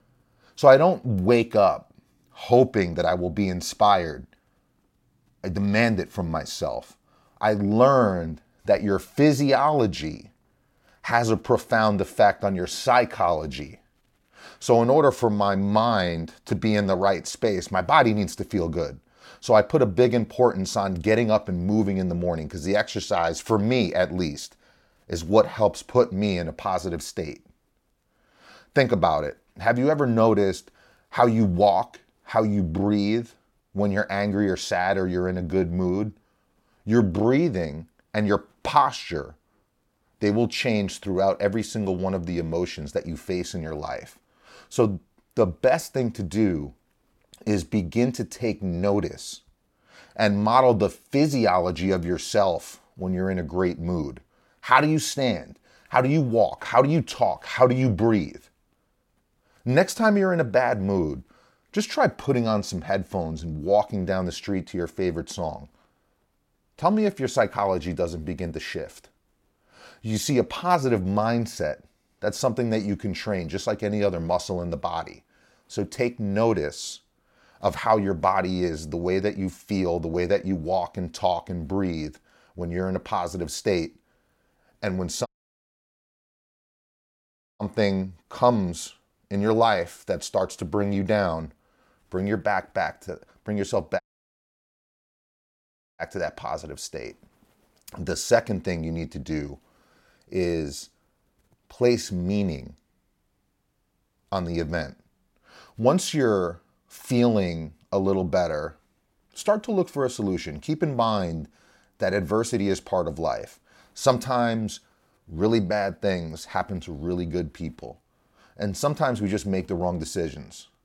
so i don't wake up Hoping that I will be inspired. I demand it from myself. I learned that your physiology has a profound effect on your psychology. So, in order for my mind to be in the right space, my body needs to feel good. So, I put a big importance on getting up and moving in the morning because the exercise, for me at least, is what helps put me in a positive state. Think about it. Have you ever noticed how you walk? how you breathe when you're angry or sad or you're in a good mood your breathing and your posture they will change throughout every single one of the emotions that you face in your life so the best thing to do is begin to take notice and model the physiology of yourself when you're in a great mood how do you stand how do you walk how do you talk how do you breathe next time you're in a bad mood just try putting on some headphones and walking down the street to your favorite song. Tell me if your psychology doesn't begin to shift. You see, a positive mindset, that's something that you can train just like any other muscle in the body. So take notice of how your body is, the way that you feel, the way that you walk and talk and breathe when you're in a positive state. And when something comes in your life that starts to bring you down, Bring your back, back to bring yourself back to that positive state the second thing you need to do is place meaning on the event once you're feeling a little better start to look for a solution keep in mind that adversity is part of life sometimes really bad things happen to really good people and sometimes we just make the wrong decisions